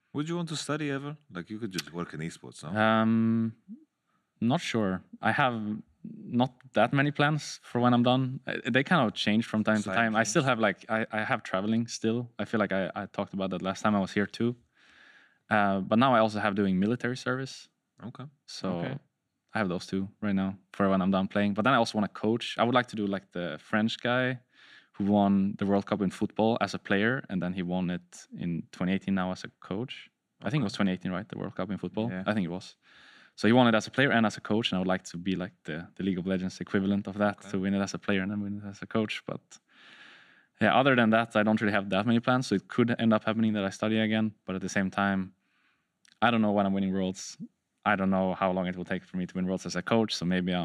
would you want to study ever like you could just work in esports no? um not sure i have not that many plans for when i'm done they kind of change from time Slight to time change. i still have like I, I have traveling still i feel like I, I talked about that last time i was here too uh, but now i also have doing military service okay so okay. i have those two right now for when i'm done playing but then i also want to coach i would like to do like the french guy who won the world cup in football as a player and then he won it in 2018 now as a coach okay. i think it was 2018 right the world cup in football yeah. i think it was so, he won it as a player and as a coach. And I would like to be like the, the League of Legends equivalent of that okay. to win it as a player and then win it as a coach. But yeah, other than that, I don't really have that many plans. So, it could end up happening that I study again. But at the same time, I don't know when I'm winning roles. I don't know how long it will take for me to win roles as a coach. So, maybe